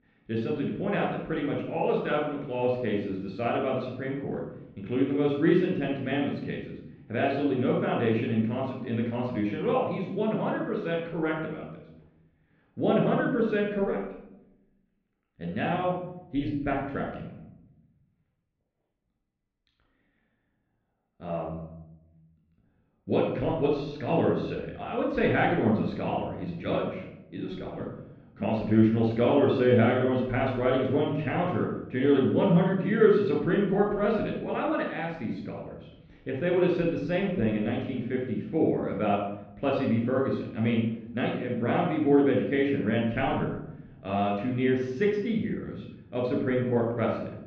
It is simply to point out that pretty much all Establishment Clause cases decided by the Supreme Court, including the most recent Ten Commandments cases, have absolutely no foundation in, concept- in the Constitution at all. He's 100% correct about this. 100% correct. And now he's backtracking. Um, what con- what scholars say? I would say Hagedorn's a scholar. He's a judge. He's a scholar. Constitutional scholars say Hagedorn's past writings run counter to nearly 100 years of Supreme Court precedent. Well, I want to ask these scholars if they would have said the same thing in 1954 about Plessy v. Ferguson. I mean, 19- Brown v. Board of Education ran counter uh, to near 60 years of Supreme Court precedent.